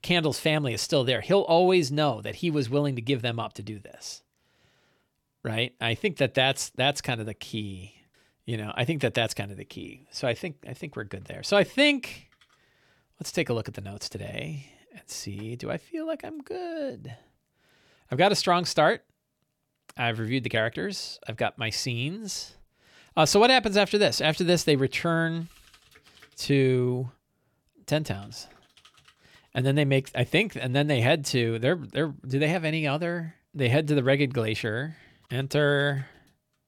Candle's family is still there, he'll always know that he was willing to give them up to do this. Right? I think that that's that's kind of the key you know i think that that's kind of the key so i think i think we're good there so i think let's take a look at the notes today and see do i feel like i'm good i've got a strong start i've reviewed the characters i've got my scenes uh, so what happens after this after this they return to 10 towns and then they make i think and then they head to they're they're do they have any other they head to the regged glacier enter